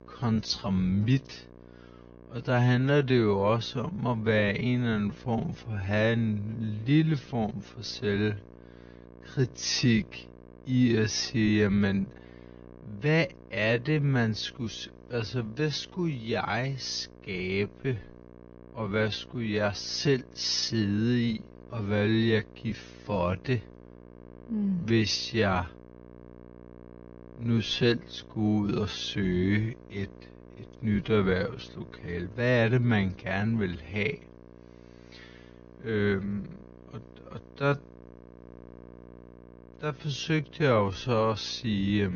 kontra mit? Og der handler det jo også om at være en eller anden form for, at have en lille form for selvkritik i at sige, men hvad er det, man skulle, altså, hvad skulle jeg skabe, og hvad skulle jeg selv sidde i, og hvad ville jeg give for det? Hmm. Hvis jeg nu selv skulle ud og søge et et nyt erhvervslokale. hvad er det man gerne vil have? Øhm, og og der, der, forsøgte jeg jo så at sige,